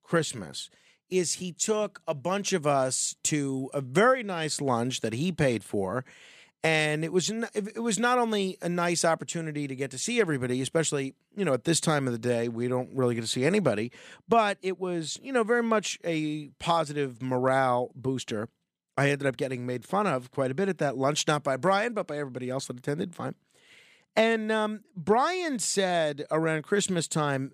christmas is he took a bunch of us to a very nice lunch that he paid for and it was it was not only a nice opportunity to get to see everybody, especially you know at this time of the day we don't really get to see anybody, but it was you know very much a positive morale booster. I ended up getting made fun of quite a bit at that lunch, not by Brian but by everybody else that attended. Fine. And um, Brian said around Christmas time